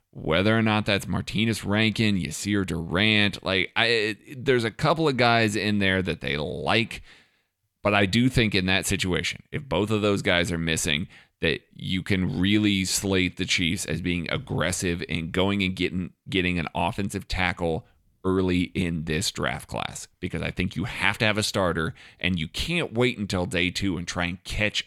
whether or not that's Martinez Rankin, yasir Durant. Like, I it, there's a couple of guys in there that they like but i do think in that situation if both of those guys are missing that you can really slate the chiefs as being aggressive in going and getting getting an offensive tackle early in this draft class because i think you have to have a starter and you can't wait until day 2 and try and catch